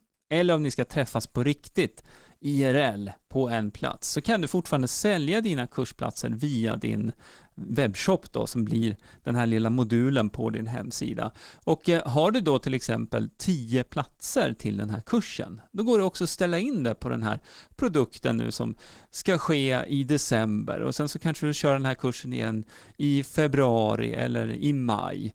eller om ni ska träffas på riktigt, IRL, på en plats, så kan du fortfarande sälja dina kursplatser via din webbshop då som blir den här lilla modulen på din hemsida. Och har du då till exempel 10 platser till den här kursen, då går det också att ställa in det på den här produkten nu som ska ske i december och sen så kanske du kör den här kursen igen i februari eller i maj.